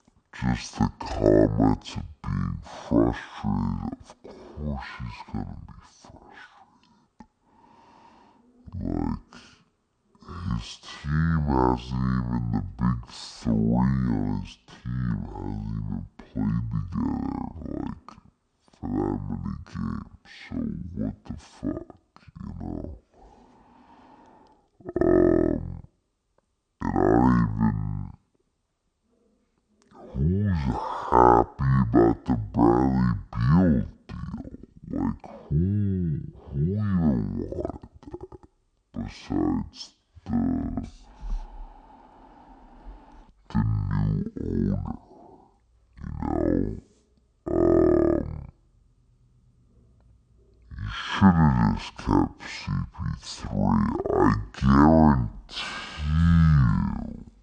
just the comments of being frustrated, of course he's gonna be frustrated. Like his team hasn't even the big three on his team hasn't even played together like for that many games. So what the fuck, you know? Um, and I don't even who's happy about the Bradley Beal deal. Like who who even wanted that? Besides the, the new owner, you know, um, you should have just kept CP3. I guarantee you,